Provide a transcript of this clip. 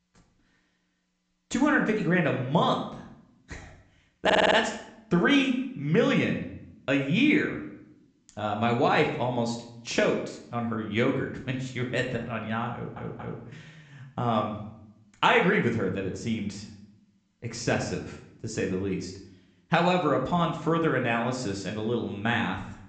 250 grand a month. That's 3 million a year. Uh, my wife almost choked on her yogurt when she read that on Yahoo. Um, I agreed with her that it seemed excessive, to say the least. However, upon further analysis and a little math,